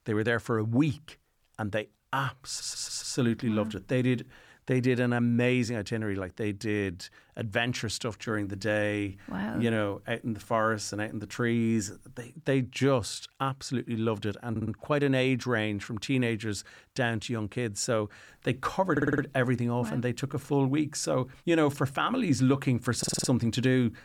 They were there for a week, and they. Absolutely mm. loved it. They did, they did an amazing itinerary. Like they did adventure stuff during the day. Wow. You know, out in the forest and out in the trees. They they just absolutely loved it, and quite an age range from teenagers down to young kids. So they covered everything off, wow. and they took a full week. So you know, for families looking for something to do,